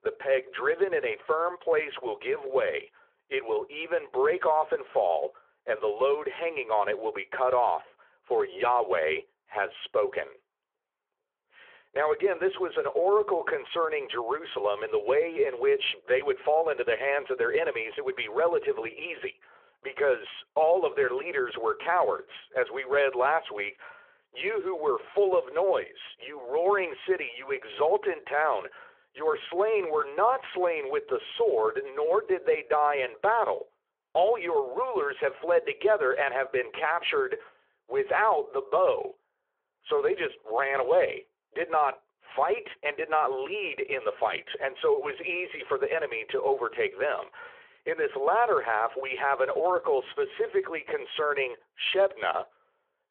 the peg driven in a firm place will give way, it will even break off and fall, and the load hanging on it will be cut off, for Yahweh has spoken. Now, again, this was an oracle concerning Jerusalem and the way in which they would fall into the hands of their enemies. It would be relatively easy because all of their leaders were cowards, as we read last week. You who were full of noise, you roaring city, you exultant town, your slain were not slain with the sword, nor did they die in battle. All your rulers have fled together and have been captured without the bow. So they just ran away. Did not fight and did not lead in the fight, and so it was easy for the enemy to overtake them. In this latter half, we have an oracle specifically concerning Shebna,